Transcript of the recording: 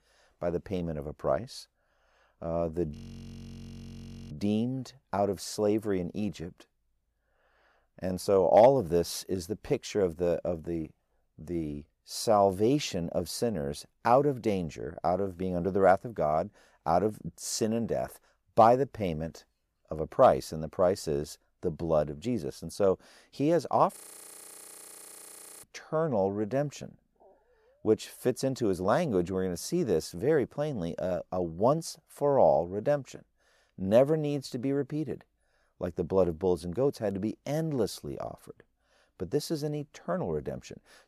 by the payment of a price. Uh, the redeemed out of slavery in Egypt, and so all of this is the picture of the of the the salvation of sinners out of danger, out of being under the wrath of God, out of sin and death by the payment of a price, and the price is. The blood of Jesus. And so he has offered eternal redemption, which fits into his language. We're going to see this very plainly a, a once for all redemption. Never needs to be repeated, like the blood of bulls and goats had to be endlessly offered. But this is an eternal redemption.